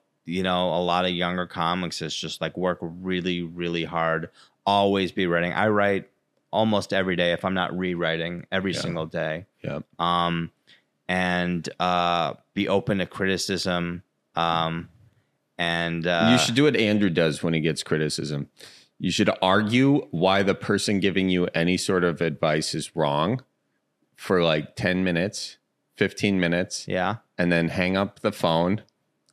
you know a lot of younger comics is just like work really, really hard, always be writing. I write almost every day if I'm not rewriting every yeah. single day. Yep, yeah. um, and uh, be open to criticism. Um, and uh, you should do what Andrew does when he gets criticism. You should argue why the person giving you any sort of advice is wrong for like ten minutes, fifteen minutes. Yeah. And then hang up the phone.